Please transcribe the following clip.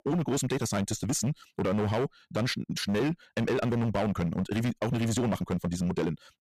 ohne großen Data-Scientist-Wissen oder Know-how dann sch- schnell ML-Anwendungen bauen können und revi- auch eine Revision machen können von diesen Modellen.